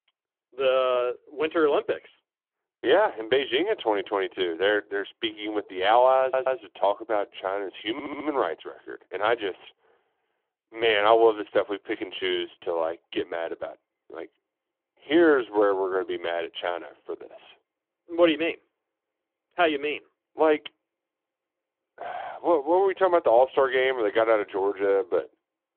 the Winter Olympics. Yeah, in Beijing in 2022. They're they're speaking with the allies to talk about China's human rights record and I just Man, I love the stuff we pick and choose to like get mad about. Like, here's where we're going to be mad at China for this. What do you mean? How you mean? Like, what What were we talking about the All Star game where they got out of Georgia, but